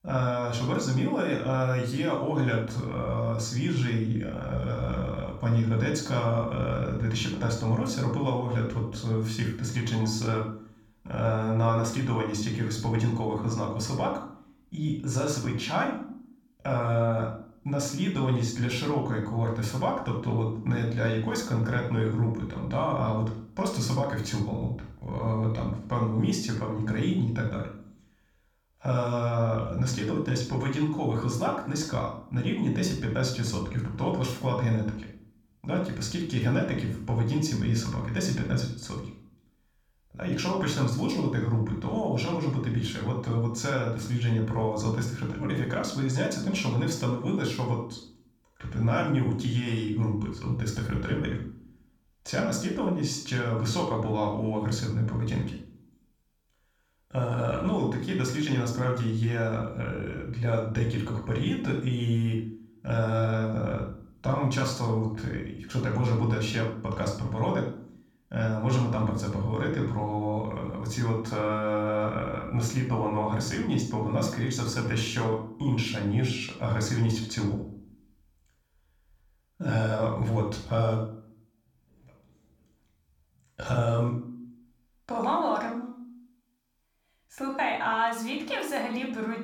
Щоб ви розуміли, є огляд свіжий пані Градецька в 2015 році. Робила огляд от всіх досліджень з на наслідуваність якихось поведінкових ознак у собак, і зазвичай наслідуваність для широкої когорти собак, тобто от не для якоїсь конкретної групи, там, да, а от просто собаки в цілому там, в певному місці, в певній країні і так далі. Наслідувачність поведінкових ознак низька на рівні 10-15%, тобто от ваш вклад генетики. Типу, скільки генетиків в поведінці моєї собаки? 10-15%. Якщо ми почнемо звужувати групи, то вже може бути більше. от, от це дослідження про золотистих ретриверів якраз вирізняється тим, що вони встановили, що принаймні у тієї групи золотистих ретриверів ця наслідуваність висока була у агресивної поведінки. Ну, такі дослідження насправді є для декількох порід, і е, там часто, от, якщо дай Боже, буде ще подкаст про породи. Е, можемо там про це поговорити: про оцю е, наслідувану агресивність, бо вона, скоріше за все, дещо інша, ніж агресивність в цілому. Е, е, е. Поговоримо. Слухай, а звідки взагалі